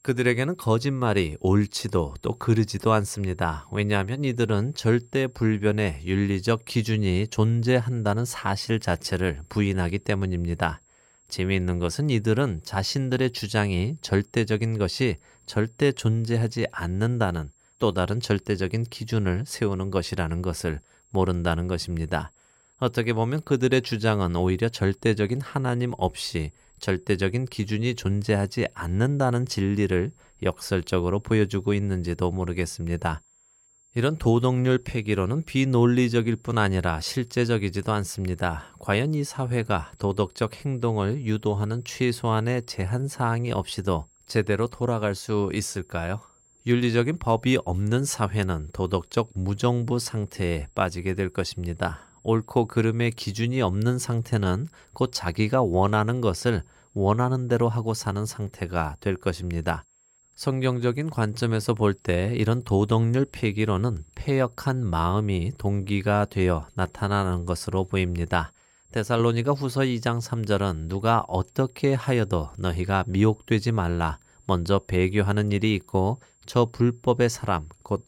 그들에게는 거짓말이 옳지도 또 그르지도 않습니다. 왜냐하면 이들은 절대불변의 윤리적 기준이 존재한다는 사실 자체를 부인하기 때문입니다. 재미있는 것은 이들은 자신들의 주장이 절대적인 것이 절대 존재하지 않는다는 또 다른 절대적인 기준을 세우는 것이라는 것을 모른다는 것입니다. 어떻게 보면 그들의 주장은 오히려 절대적인 하나님 없이 절대적인 기준이 존재하지 않는다는 진리를 역설적으로 보여주고 있는지도 모르겠습니다. 이런 도덕률 폐기로는 비논리적일 뿐 아니라 실제적이지도 않습니다. 과연 이 사회가 도덕적 행동을 유도하는 최소한의 제한사항이 없이도 제대로 돌아갈 수 있을까요? 윤리적인 법이 없는 사회는 도덕적 무정부 상태에 빠지게 될 것입니다. 옳고 그름의 기준이 없는 상태는 곧 자기가 원하는 것을 원하는 대로 하고 사는 상태가 될 것입니다. 성경적인 관점에서 볼때 이런 도덕률 폐기로는 폐역한 마음이 동기가 되어 나타나는 것으로 보입니다. 데살로니가 후서 2장 3절은 누가 어떻게 하여도 너희가 미혹되지 말라 먼저 배교하는 일이 있고 저 불법의 사람 곧